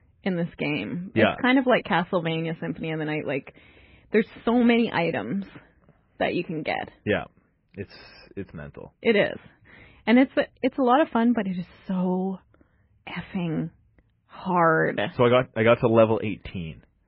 in this game. Yeah. It's kind of like Castlevania Symphony of the Night. Like, there's so many items, that you can get. Yeah, it's it's mental. It is. And it's a it's a lot of fun, but it is so effing hard. So I got I got to level eighteen.